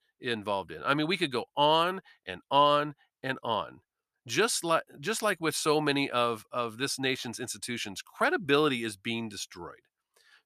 involved in. I mean, we could go on and on and on, just like just like with so many of of this nation's institutions, credibility is being destroyed.